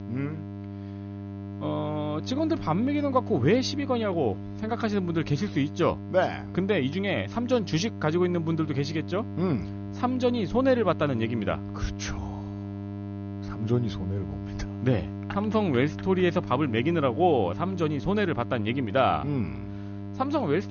음. 어 직원들 밥 먹이는 것 같고 왜1 2거냐고 생각하시는 분들 계실 수 있죠. 네. 근데 이 중에 삼전 주식 가지고 있는 분들도 계시겠죠. 음. 삼전이 손해를 봤다는 얘기입니다. 그렇죠. 삼전이 손해를 봅니다. 네. 삼성 웰스토리에서 밥을 먹이느라고 삼전이 손해를 봤다는 얘기입니다. 음. 삼성